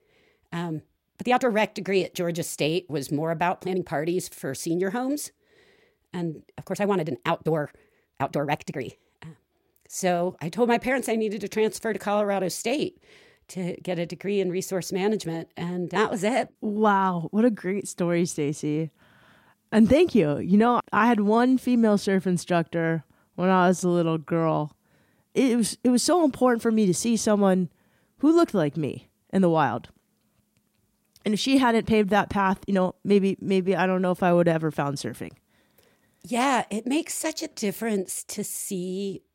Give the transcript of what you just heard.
but the outdoor rec degree at georgia state was more about planning parties for senior homes and of course i wanted an outdoor outdoor rec degree so i told my parents i needed to transfer to colorado state to get a degree in resource management and that was it wow what a great story stacy and thank you you know i had one female surf instructor when i was a little girl it was, it was so important for me to see someone who looked like me in the wild and if she hadn't paved that path you know maybe, maybe i don't know if i would have ever found surfing. yeah it makes such a difference to see.